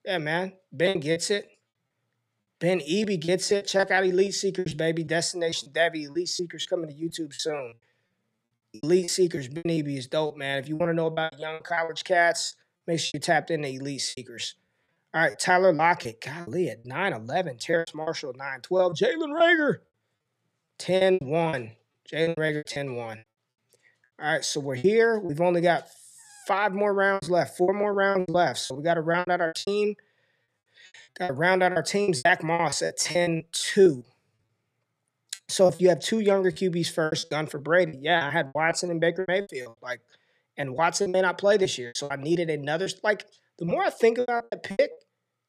Yeah, man. Ben gets it. Ben Eby gets it. Check out Elite Seekers, baby. Destination Debbie. Elite Seekers coming to YouTube soon. Elite Seekers. Ben Eby is dope, man. If you want to know about young college cats, make sure you tap into Elite Seekers. All right. Tyler Lockett. Golly at 9 11. Terrace Marshall, 9 12. Jalen Rager, 10 1. Jalen Rager, 10 1. All right. So we're here. We've only got five more rounds left. Four more rounds left. So we got to round out our team. Gotta round out our team, Zach Moss at 10 2. So if you have two younger QBs first, gun for Brady, yeah, I had Watson and Baker Mayfield. Like, and Watson may not play this year. So I needed another like the more I think about that pick,